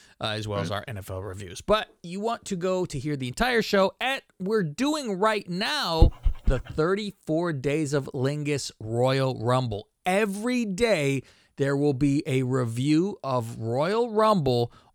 uh, as well as our NFL reviews. But you want to go to hear the entire show at? We're doing right now the 34 days of Lingus Royal Rumble every day. There will be a review of Royal Rumble